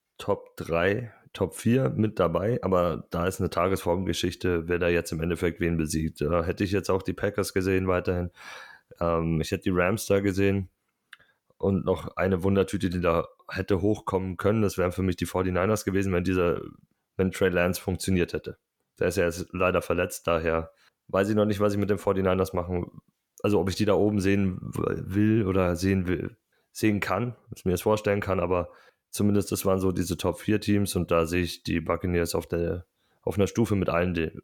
Top 3, Top 4 mit dabei, aber da ist eine Tagesformengeschichte, wer da jetzt im Endeffekt wen besiegt. Da hätte ich jetzt auch die Packers gesehen weiterhin. Ähm, ich hätte die Ramster gesehen und noch eine Wundertüte, die da hätte hochkommen können. Das wären für mich die 49ers gewesen, wenn dieser, wenn Trey Lance funktioniert hätte. Der ist ja jetzt leider verletzt daher weiß ich noch nicht, was ich mit den 49ers machen, also ob ich die da oben sehen will oder sehen will, sehen kann, was mir jetzt vorstellen kann, aber zumindest das waren so diese Top 4 Teams und da sehe ich die Buccaneers auf der auf einer Stufe mit allen,